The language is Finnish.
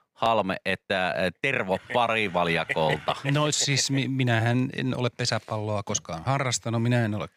Halme, että Tervo parivaljakolta. <h Connor��> <tuh�> no siis minähän en ole pesäpalloa koskaan harrastanut, minä en ole